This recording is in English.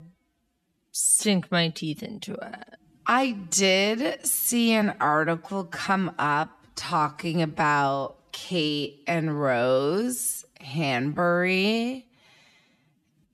sink my teeth into it. I did see an article come up talking about Kate and Rose Hanbury,